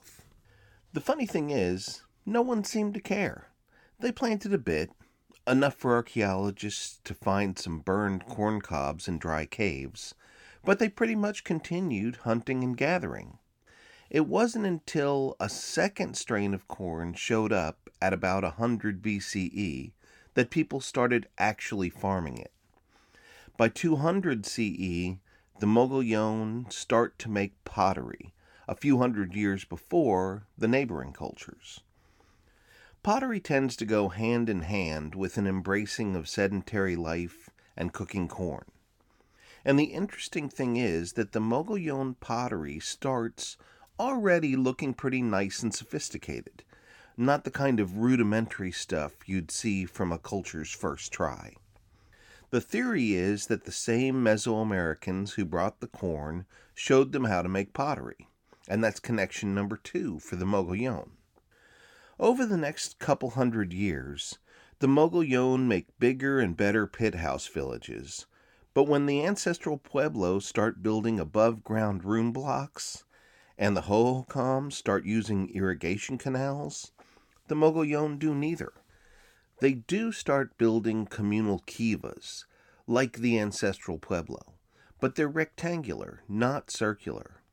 The funny thing is, no one seemed to care. They planted a bit, enough for archaeologists to find some burned corn cobs in dry caves, but they pretty much continued hunting and gathering. It wasn't until a second strain of corn showed up at about 100 BCE that people started actually farming it. By 200 CE, the Mogollon start to make pottery, a few hundred years before the neighboring cultures. Pottery tends to go hand in hand with an embracing of sedentary life and cooking corn. And the interesting thing is that the Mogollon pottery starts. Already looking pretty nice and sophisticated, not the kind of rudimentary stuff you'd see from a culture's first try. The theory is that the same Mesoamericans who brought the corn showed them how to make pottery, and that's connection number two for the Mogollon. Over the next couple hundred years, the Mogollon make bigger and better pit house villages, but when the ancestral Pueblo start building above ground room blocks, and the Hohokam start using irrigation canals? The Mogollon do neither. They do start building communal kivas, like the ancestral pueblo, but they're rectangular, not circular.